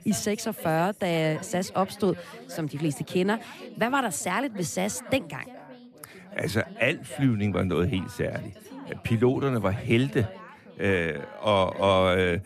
i 46, da SAS opstod, som de fleste kender. Hvad var der særligt ved SAS dengang? Altså, al flyvning var noget helt særligt. Piloterne var helte, øh, og, og øh,